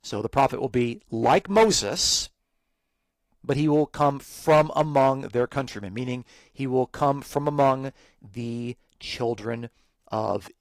So the prophet will be like Moses, but he will come from among their countrymen, meaning he will come from among the children of